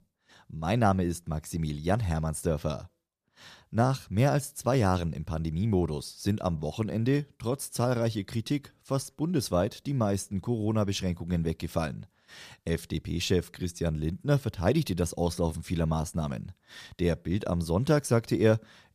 Mein Name ist Maximilian Hermannsdörfer. Nach mehr als zwei Jahren im Pandemiemodus sind am Wochenende, trotz zahlreicher Kritik, fast bundesweit die meisten Corona-Beschränkungen weggefallen. FDP-Chef Christian Lindner verteidigte das Auslaufen vieler Maßnahmen. Der Bild am Sonntag sagte er,